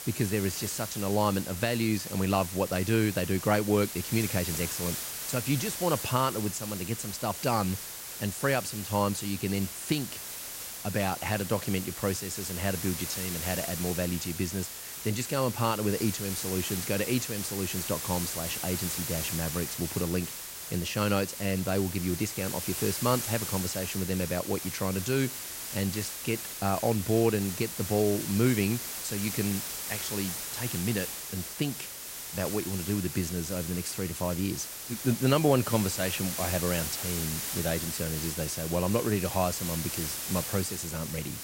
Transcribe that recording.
because there is just such an alignment of values and we love what they do they do great work their communication's excellent so if you just want to partner with someone to get some stuff done and free up some time so you can then think about how to document your processes and how to build your team and how to add more value to your business then just go and partner with E2M solutions go to e2msolutions.com/agency-mavericks dash we'll put a link in the show notes and they will give you a discount off your first month have a conversation with them about what you're trying to do and just get uh, on board and get the ball moving so you can actually take a minute and think about what you want to do with the business over the next three to five years. The, the number one conversation I have around team with agency owners is they say, Well, I'm not ready to hire someone because my processes aren't ready.